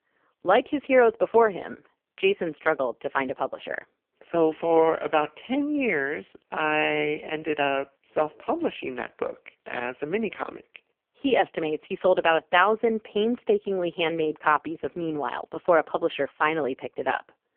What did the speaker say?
like his heroes before him jason struggled to find a publisher. so for about ten years i ended up self-publishing that book as a mini comic. he estimates he sold about a thousand painstakingly handmade copies of meanwhile before a publisher finally picked it up